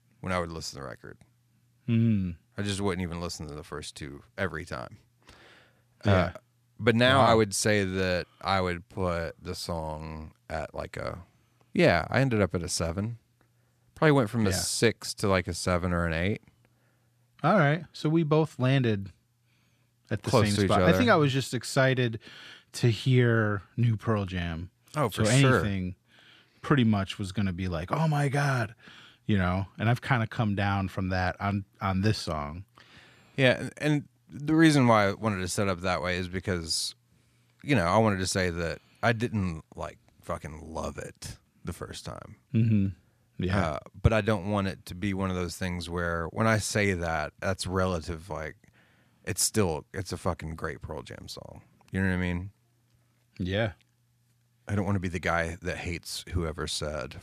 when i would listen to the record mm-hmm. i just wouldn't even listen to the first two every time yeah. uh, but now mm-hmm. i would say that i would put the song at like a yeah i ended up at a seven probably went from yeah. a six to like a seven or an eight all right so we both landed At the same spot. I think I was just excited to hear New Pearl Jam. Oh, for sure. So anything pretty much was going to be like, oh my God, you know? And I've kind of come down from that on on this song. Yeah. And the reason why I wanted to set up that way is because, you know, I wanted to say that I didn't like fucking love it the first time. Mm -hmm. Yeah. Uh, But I don't want it to be one of those things where when I say that, that's relative, like, it's still it's a fucking great Pearl Jam song. You know what I mean? Yeah. I don't want to be the guy that hates whoever said